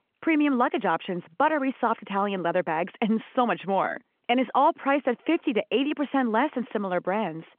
premium luggage options, buttery soft Italian leather bags, and so much more. And is all priced at 50 to 80% less than similar brands.